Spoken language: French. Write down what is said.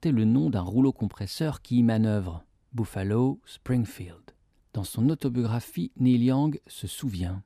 le nom d'un rouleau compresseur qui y manœuvre Buffalo, Springfield. Dans son autobiographie, Neil Young se souvient.